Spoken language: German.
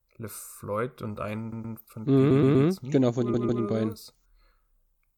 Le Floyd und einen von den mhm, Bates- Genau, von den beiden.